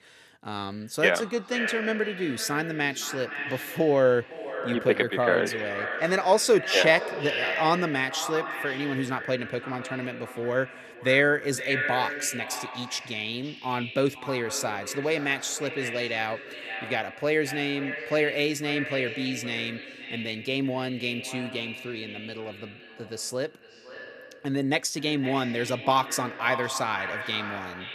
Um, so that's yeah. a good thing to remember to do: sign the match slip before. You, you put your, your cards, cards away. And then also check yeah. the on the match slip for anyone who's not played in a Pokemon tournament before, there is a box next to each game on both players' sides. So the way a match slip is laid out, you've got a player's name, player A's name, player B's name, and then game one, game two, game three in the middle of the the, the slip. And then next to game one, there's a box on either side of game one